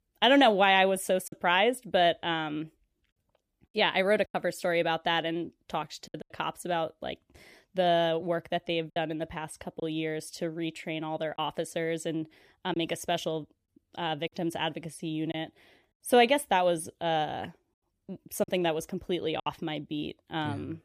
I don't know why I was so surprised but um yeah i wrote a cover story about that and talked to the cops about like the work that they have done in the past couple of years to retrain all their officers and uh, make a special uh, victims advocacy unit so i guess that was uh, something that was completely off my beat um, mm.